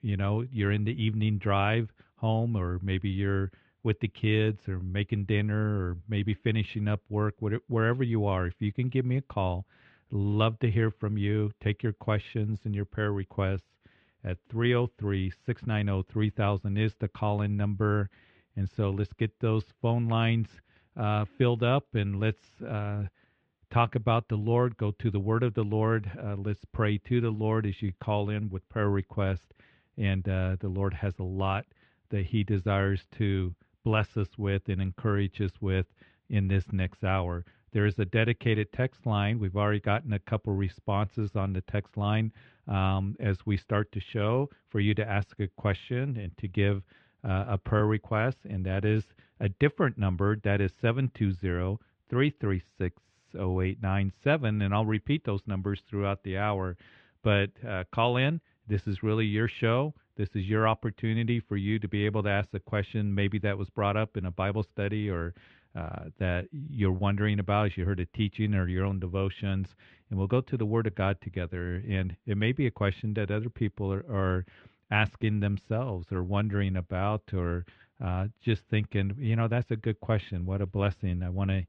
you know, you're in the evening drive home, or maybe you're with the kids or making dinner or maybe finishing up work, whatever, wherever you are, if you can give me a call, love to hear from you. Take your questions and your prayer requests. At 303 690 3000 is the call in number. And so let's get those phone lines uh, filled up and let's uh, talk about the Lord, go to the word of the Lord. Uh, let's pray to the Lord as you call in with prayer request, And uh, the Lord has a lot that he desires to bless us with and encourage us with in this next hour there is a dedicated text line we've already gotten a couple responses on the text line um, as we start to show for you to ask a question and to give uh, a prayer request and that is a different number that is 720-336-0897, and i'll repeat those numbers throughout the hour but uh, call in this is really your show this is your opportunity for you to be able to ask a question maybe that was brought up in a bible study or uh, that you're wondering about as you heard a teaching or your own devotions. And we'll go to the Word of God together. And it may be a question that other people are, are asking themselves or wondering about or uh, just thinking, you know, that's a good question. What a blessing. I want to